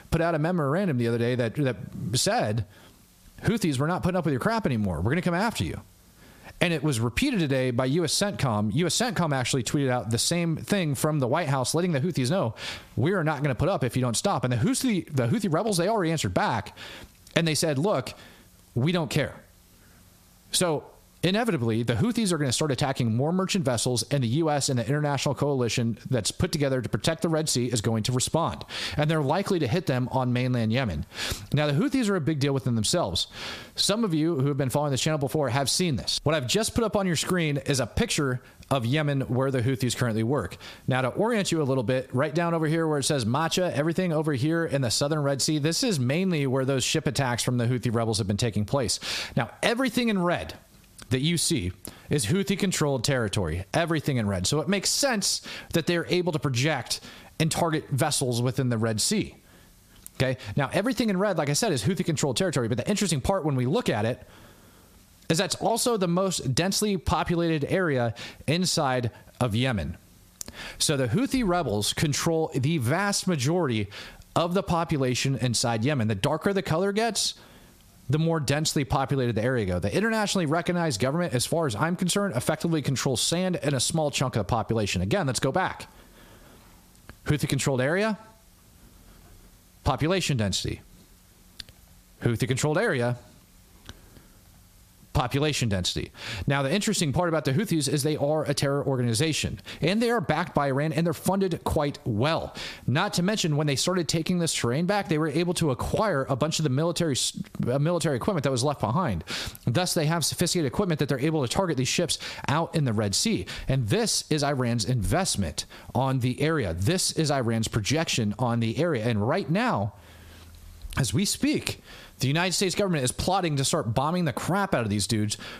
put out a memorandum the other day that, that said, Houthis, we're not putting up with your crap anymore. We're going to come after you. And it was repeated today by US CENTCOM. US CENTCOM actually tweeted out the same thing from the White House, letting the Houthis know we're not going to put up if you don't stop and the houthi the houthi rebels they already answered back and they said look we don't care so inevitably the houthis are going to start attacking more merchant vessels and the us and the international coalition that's put together to protect the red sea is going to respond and they're likely to hit them on mainland yemen now the houthis are a big deal within themselves some of you who have been following this channel before have seen this what i've just put up on your screen is a picture of Yemen, where the Houthis currently work. Now, to orient you a little bit, right down over here where it says Macha, everything over here in the southern Red Sea, this is mainly where those ship attacks from the Houthi rebels have been taking place. Now, everything in red that you see is Houthi controlled territory. Everything in red. So it makes sense that they're able to project and target vessels within the Red Sea. Okay. Now, everything in red, like I said, is Houthi controlled territory. But the interesting part when we look at it is that's also the most densely populated area inside of yemen so the houthi rebels control the vast majority of the population inside yemen the darker the color gets the more densely populated the area go the internationally recognized government as far as i'm concerned effectively controls sand and a small chunk of the population again let's go back houthi controlled area population density houthi controlled area Population density. Now, the interesting part about the Houthis is they are a terror organization, and they are backed by Iran, and they're funded quite well. Not to mention, when they started taking this terrain back, they were able to acquire a bunch of the military uh, military equipment that was left behind. Thus, they have sophisticated equipment that they're able to target these ships out in the Red Sea. And this is Iran's investment on the area. This is Iran's projection on the area. And right now, as we speak the united states government is plotting to start bombing the crap out of these dudes,